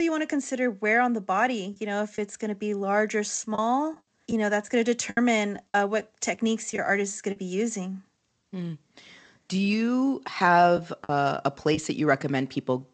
you want to consider where on the body, you know, if it's going to be large or small, you know, that's going to determine uh, what techniques your artist is going to be using. Mm. Do you have uh, a place that you recommend people